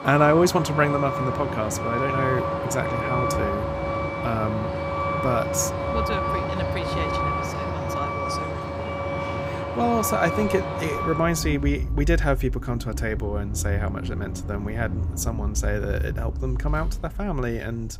And I always want to bring them up in the podcast, but I don't know exactly how to. Um, but we'll do a pre- an appreciation episode once I've also read them all. Well, also, I think it, it reminds me we we did have people come to our table and say how much it meant to them. We had someone say that it helped them come out to their family, and